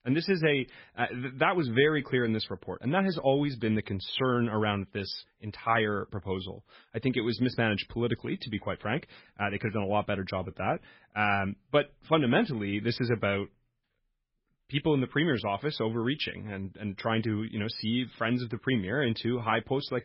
And this is a, uh, th- that was very clear in this report. And that has always been the concern around this entire proposal. I think it was mismanaged politically, to be quite frank. Uh, they could have done a lot better job at that. Um, but fundamentally, this is about. People in the Premier's office overreaching and, and trying to, you know, see friends of the premier into high posts